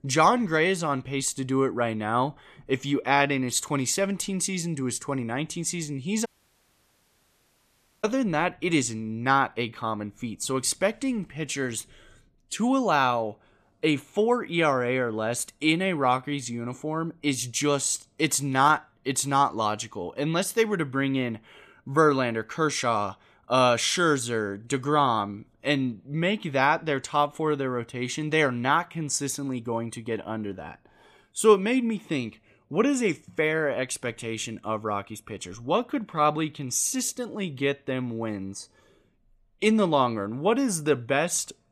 John Gray is on pace to do it right now. If you add in his 2017 season to his 2019 season, he's other than that, it is not a common feat. So expecting pitchers to allow a four ERA or less in a Rockies uniform is just—it's not—it's not logical. Unless they were to bring in Verlander, Kershaw, uh, Scherzer, Degrom, and make that their top four of their rotation, they are not consistently going to get under that. So it made me think: What is a fair expectation of Rockies pitchers? What could probably consistently get them wins in the long run? What is the best